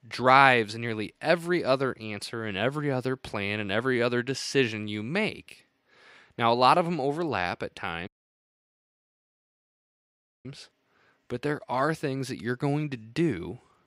drives nearly every other answer and every other plan and every other decision you make now a lot of them overlap at times but there are things that you're going to do